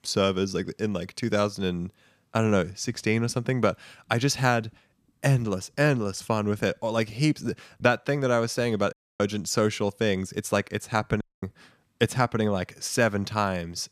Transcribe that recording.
servers like in like 2000 and I don't know 16 or something. But I just had endless, endless fun with it. Or like heaps. Th- that thing that I was saying about emergent social things. It's like it's happening it's happening like seven times